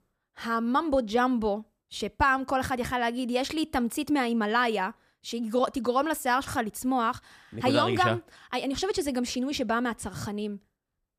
הממבו ג'מבו... שפעם כל אחד יכל להגיד, יש לי תמצית מההימלאיה, שתגרום לשיער שלך לצמוח. היום ראשה. גם, אני חושבת שזה גם שינוי שבא מהצרכנים.